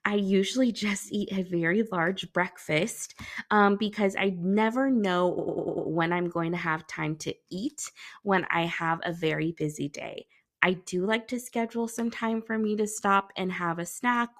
I usually just eat a very large breakfast um, because I never know when I'm going to have time to eat when I have a very busy day. I do like to schedule some time for me to stop and have a snack